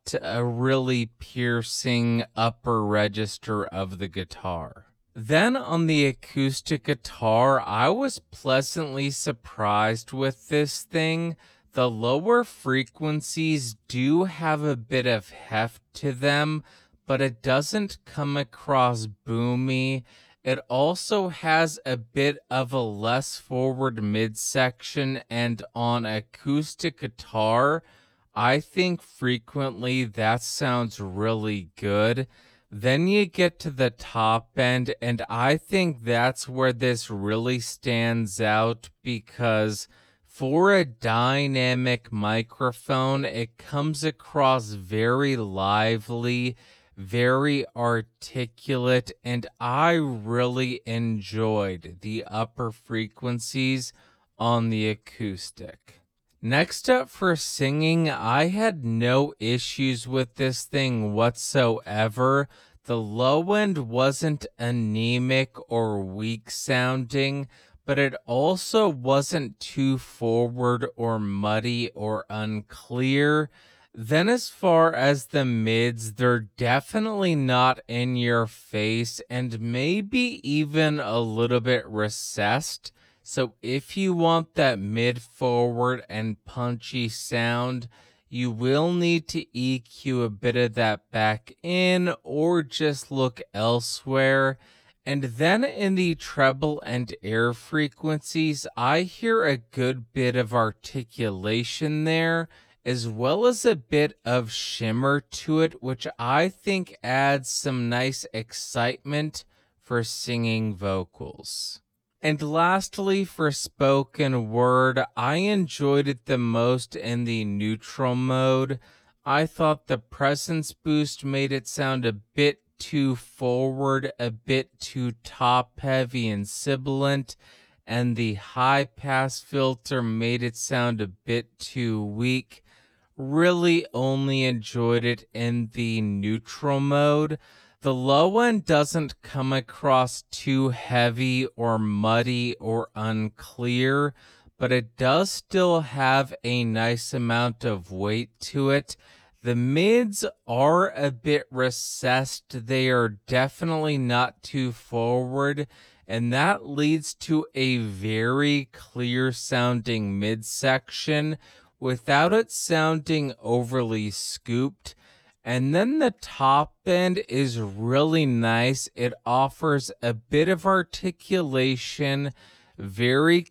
to a really piercing upper register of the guitar. Then on the acoustic guitar, I was pleasantly surprised with this thing. The lower frequencies do have a bit of heft to them, but it doesn't come across boomy. It also has a bit of a less forward midsection, and on acoustic guitar, I think frequently that sounds really good. Then you get to the top end, and I think that's where this really stands out because for a dynamic microphone, it comes across very lively, very articulate, and I really enjoyed the upper frequencies on the acoustic. Next up for singing, I had no issues with this thing whatsoever. The low end wasn't anemic or weak sounding, but it also wasn't too forward or muddy or unclear. Then, as far as the mids, they're definitely not in your face and maybe even a little bit recessed. So, if you want that mid forward and punchy sound, you will need to EQ a bit of that back in or just look elsewhere. And then in the treble and air frequencies, I hear a good bit of articulation there, as well as a bit of shimmer to it, which I think adds some nice excitement for singing vocals. And lastly, for spoken word, I enjoyed it the most in the neutral mode. I thought the presence boost made it sound a bit too forward, a bit too top heavy and sibilant, and the high pass filter made it sound a bit too weak. Really, only enjoyed it in the neutral mode. The low end doesn't come across too heavy or muddy or unclear, but it does still have a nice amount of weight to it. The mids are a bit recessed, they are definitely not too forward, and that leads to a very clear sounding midsection without it sounding overly scooped. And then the top end is really nice. It offers a bit of articulation, very